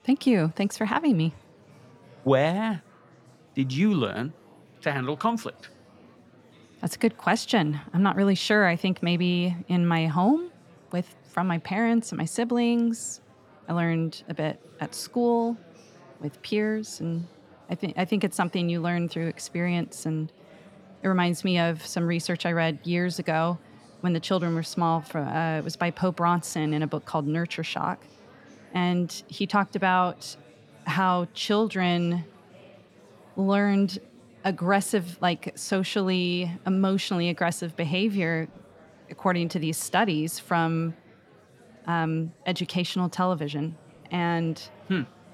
Thank you. Thanks for having me. Where did you learn to handle conflict? That's a good question. I'm not really sure. I think maybe in my home with from my parents and my siblings, I learned a bit at school with peers, and I think I think it's something you learn through experience. And it reminds me of some research I read years ago when the children were small. For, uh, it was by Pope Bronson in a book called Nurture Shock and he talked about how children learned aggressive like socially emotionally aggressive behavior according to these studies from um, educational television and hmm.